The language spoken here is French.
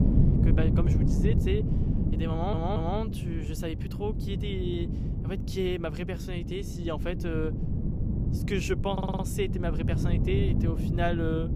Que, bah, Comme je vous disais, tu sais... Et des moments, tu, je savais plus trop qui était, en fait, qui est ma vraie personnalité. Si en fait, euh, ce que je pensais était ma vraie personnalité était au final